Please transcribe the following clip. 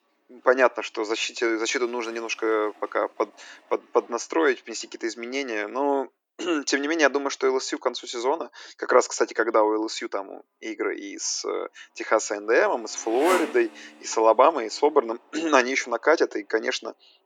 понятно, что защите, защиту нужно немножко пока под, поднастроить, под внести какие-то изменения, но тем не менее, я думаю, что LSU к концу сезона, как раз, кстати, когда у LSU там игры и с Техаса НДМ, и с Флоридой, и с Алабамой, и с Оберном, они еще накатят, и, конечно,